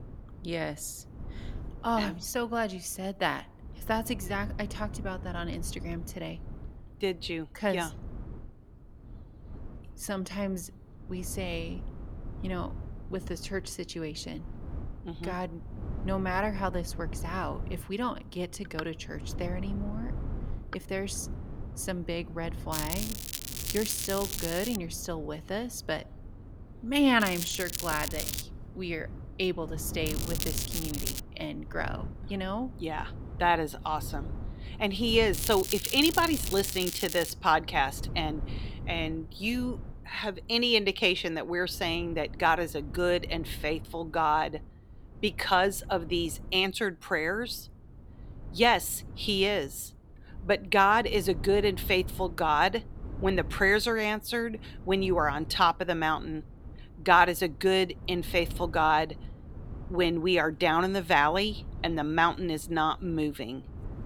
yes oh yeah. i'm so glad you said that if that's exact i talked about that on instagram today did you yeah sometimes we say you know with the church situation mm-hmm. god no matter how this works out if we don't get to go to church there anymore if there's some big red flag you're still good and you're still with us but man i am sure glad that we're able to stay with this community and grow you know yeah that is awesome and he is so if anybody's listening to this podcast and and you have any indication that we're saying that God is a good and faithful God because of these answered prayers? Yes, He is. But God is a good and faithful God when the prayers are answered, when you are on top of the mountain. God is a good and faithful God when we are down in the valley and the mountain is not moving.